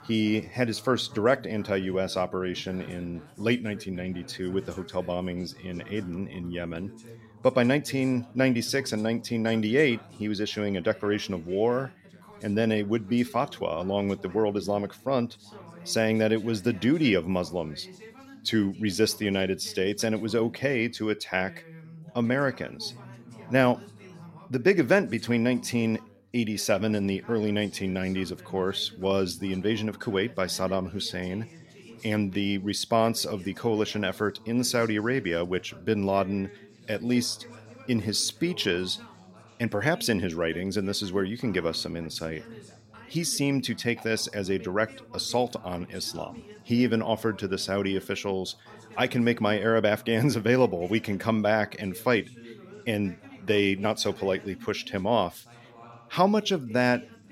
He had his first direct anti US operation in late 1992 with the hotel bombings in Aden in Yemen. But by 1996 and 1998, he was issuing a declaration of war and then a would be fatwa along with the World Islamic Front saying that it was the duty of Muslims to resist the United States and it was okay to attack Americans. Now, the big event between 1980 19- 87 in the early 1990s of course was the invasion of Kuwait by Saddam Hussein and the response of the coalition effort in Saudi Arabia which bin Laden at least in his speeches and perhaps in his writings and this is where you can give us some insight he seemed to take this as a direct assault on Islam he even offered to the Saudi officials i can make my arab afghans available we can come back and fight and they not so politely pushed him off how much of that